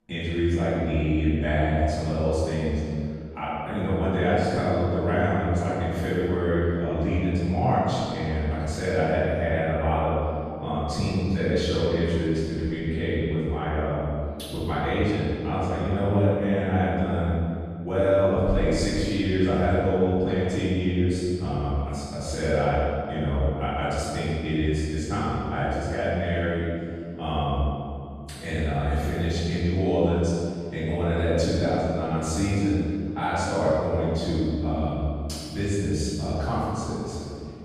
injuries like knee and back and some of those things I, you know, one day I just kind of looked around. It was like in February uh, leading into March. and like I said, I hadn't had a lot of uh, teams that had showed interest in communicating with my uh, with my agent. I was like, you know what, man, I have done well. I've played six years. I had a goal of playing 10 years. Mm-hmm. Um, I, I said I you know, I, I just think it is it's time. I had just got married um, and, uh, and finished in New Orleans and going to that 2009 season. I start going to uh, business uh, conferences yeah.